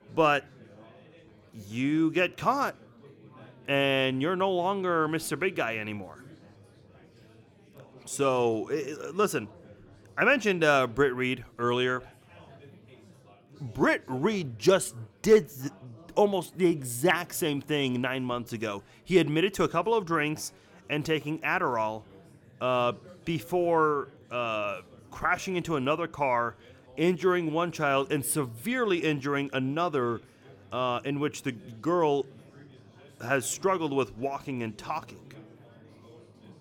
But you get caught and you're no longer Mr. Big Guy anymore. So, listen, I mentioned uh, Britt Reed earlier. Britt Reed just did almost the exact same thing nine months ago. He admitted to a couple of drinks and taking Adderall uh, before uh, crashing into another car, injuring one child, and severely injuring another, uh, in which the girl has struggled with walking and talking.